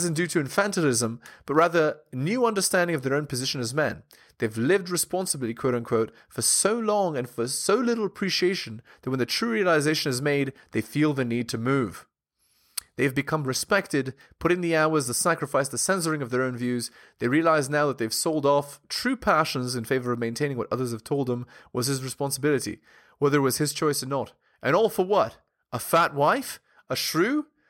due to infantilism, but rather new understanding of their own position as men. They've lived responsibly, quote-unquote, for so long and for so little appreciation that when the true realization is made, they feel the need to move. They've become respected, put in the hours, the sacrifice, the censoring of their own views. They realize now that they've sold off true passions in favor of maintaining what others have told them was his responsibility, whether it was his choice or not. And all for what? A fat wife? A shrew?